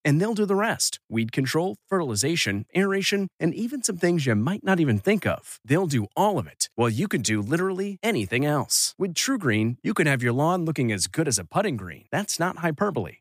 and they'll do the rest: weed control, fertilization, aeration, and even some things you might not even think of. They'll do all of it, while well, you can do literally anything else. With True Green, you can have your lawn looking as good as a putting green. That's not hyperbole.